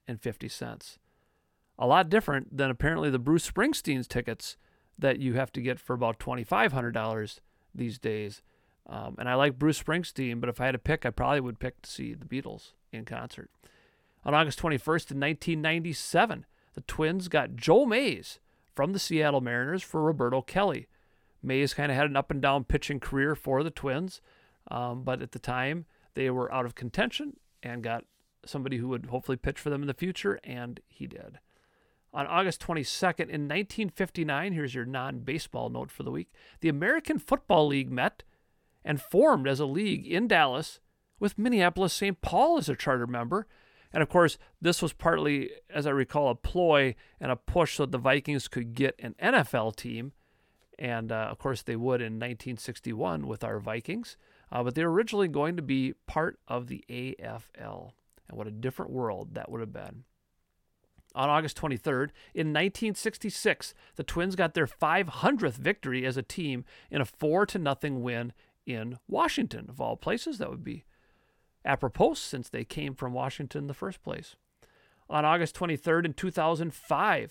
$5.50. A lot different than apparently the Bruce Springsteen's tickets that you have to get for about $2,500 these days. Um, and I like Bruce Springsteen, but if I had a pick, I probably would pick to see the Beatles in concert. On August 21st, in 1997, the Twins got Joe Mays from the Seattle Mariners for Roberto Kelly. Mays kind of had an up and down pitching career for the Twins, um, but at the time, they were out of contention and got somebody who would hopefully pitch for them in the future, and he did. On August 22nd, in 1959, here's your non baseball note for the week the American Football League met and formed as a league in Dallas with Minneapolis St. Paul as a charter member and of course this was partly as i recall a ploy and a push so that the Vikings could get an NFL team and uh, of course they would in 1961 with our Vikings uh, but they were originally going to be part of the AFL and what a different world that would have been on August 23rd in 1966 the Twins got their 500th victory as a team in a 4 to nothing win in Washington, of all places, that would be apropos since they came from Washington in the first place. On August 23rd, in